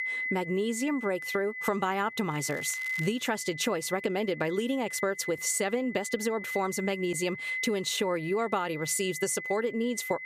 Magnesium Breakthrough from Bioptimizers, the trusted choice recommended by leading experts with seven best absorbed forms of magnesium to ensure your body receives the support it needs for